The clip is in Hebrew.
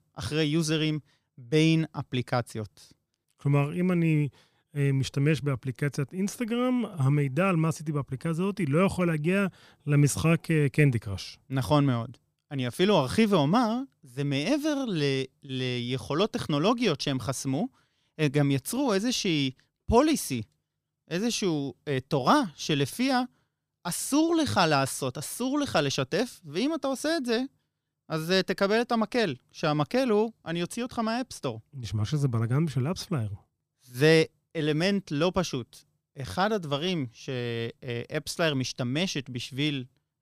אחרי יוזרים בין אפליקציות. כלומר, אם אני משתמש באפליקציית אינסטגרם, המידע על מה עשיתי באפליקציה הזאת לא יכול להגיע למשחק קנדי Crush. נכון מאוד. אני אפילו ארחיב ואומר, זה מעבר ל, ליכולות טכנולוגיות שהם חסמו, הם גם יצרו איזושהי policy. איזושהי uh, תורה שלפיה אסור לך לעשות, אסור לך לשתף, ואם אתה עושה את זה, אז uh, תקבל את המקל. שהמקל הוא, אני אוציא אותך מהאפסטור. נשמע שזה בלאגן בשביל אפספלייר. זה אלמנט לא פשוט. אחד הדברים שאפסלייר uh, משתמשת בשביל